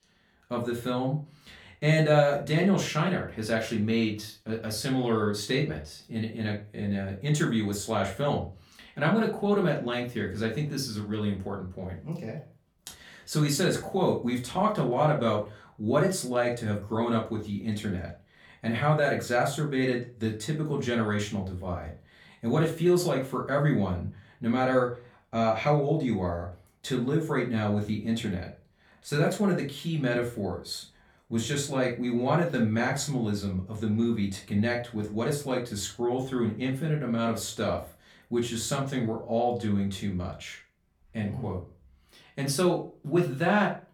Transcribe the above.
of the film. And uh, Daniel Scheinhardt has actually made a, a similar statement in an in a, in a interview with Slash Film. And I'm going to quote him at length here, because I think this is a really important point. Okay. So he says, quote, we've talked a lot about what it's like to have grown up with the internet and how that exacerbated the typical generational divide and what it feels like for everyone no matter uh, how old you are to live right now with the internet so that's one of the key metaphors was just like we wanted the maximalism of the movie to connect with what it's like to scroll through an infinite amount of stuff which is something we're all doing too much end oh. quote and so with that